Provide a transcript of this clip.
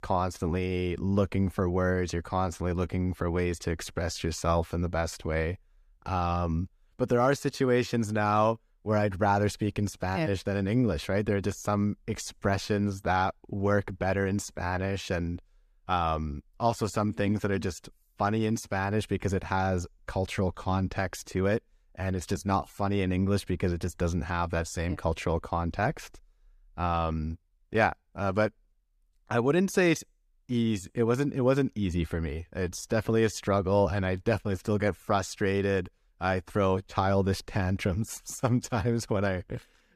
constantly looking for words. You're constantly looking for ways to express yourself in the best way. Um, but there are situations now where I'd rather speak in Spanish yeah. than in English, right? There are just some expressions that work better in Spanish. And um, also some things that are just funny in Spanish because it has cultural context to it. And it's just not funny in English because it just doesn't have that same yeah. cultural context. Um, yeah, uh, but I wouldn't say it's easy. It wasn't, it wasn't easy for me. It's definitely a struggle and I definitely still get frustrated. I throw childish tantrums sometimes when I,